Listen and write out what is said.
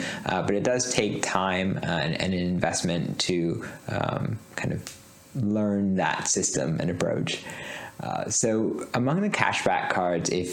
Uh, but it does take time and, and an investment to um, kind of learn that system and approach. Uh, so among the cashback cards, if